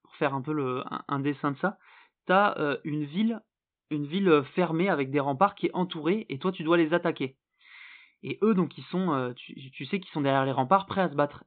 pour faire un peu le, un, un dessin de ça, tu as euh, une ville, une ville fermée avec des remparts qui est entourée, et toi tu dois les attaquer. Et eux, donc ils sont, euh, tu, tu sais qu'ils sont derrière les remparts prêts à se battre.